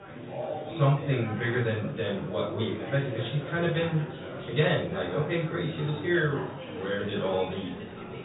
something bigger than than what we expected because she's kind of been again like, okay, great, she was here. Where did all the